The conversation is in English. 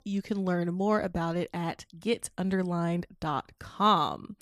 You can learn. More about it at getunderlined.com.